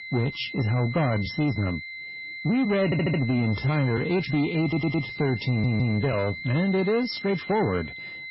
which is how God sees them. We read the entire HB 813 bill, and it is straightforward.